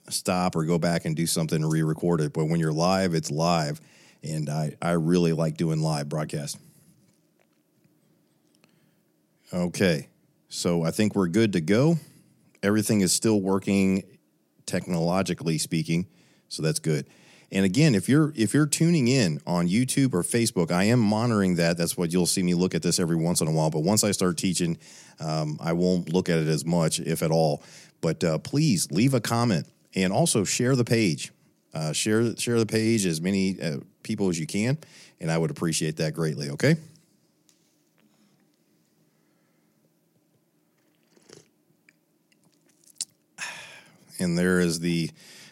stop or go back and do something to re-record it. But when you're live, it's live. And I, I really like doing live broadcast. Okay, so I think we're good to go. Everything is still working technologically speaking, so that's good and again if you're if you're tuning in on YouTube or Facebook, I am monitoring that that's what you'll see me look at this every once in a while. but once I start teaching, um, I won't look at it as much if at all. but uh, please leave a comment and also share the page uh, share share the page as many uh, people as you can, and I would appreciate that greatly, okay. And there is the,